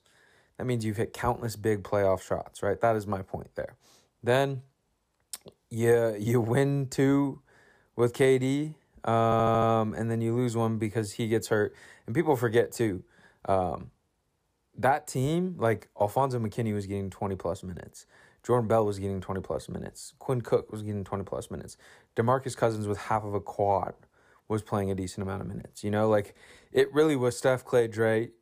that means you've hit countless big playoff shots, right? That is my point there. Then you, you win two with KD. Um, and then you lose one because he gets hurt. And people forget, too. Um, that team, like Alfonso McKinney, was getting 20 plus minutes. Jordan Bell was getting 20 plus minutes. Quinn Cook was getting 20 plus minutes. Demarcus Cousins, with half of a quad, was playing a decent amount of minutes. You know, like it really was Steph, Clay, Dre,